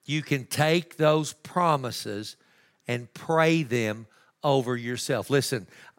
you can take those promises and pray them over yourself listen